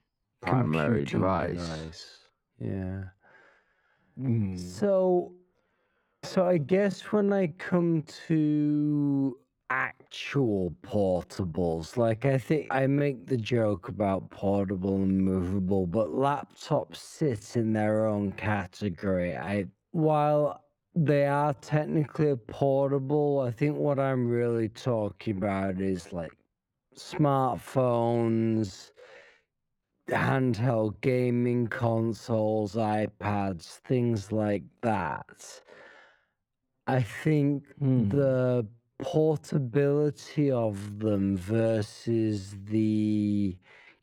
primary device. device. Yeah. Mm. So, so I guess when I come to actual portables, like I think I make the joke about portable and movable, but laptops sit in their own category. I while they are technically a portable, I think what I'm really talking about is like smartphones handheld gaming consoles iPads things like that i think hmm. the portability of them versus the